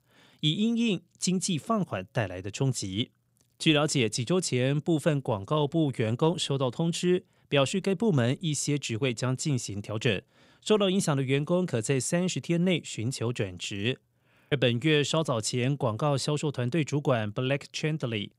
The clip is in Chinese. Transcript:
，以因应经济放缓带来的冲击。据了解，几周前部分广告部员工收到通知，表示该部门一些职位将进行调整。受到影响的员工可在三十天内寻求转职。而本月稍早前，广告销售团队主管 Black c h a n d l e y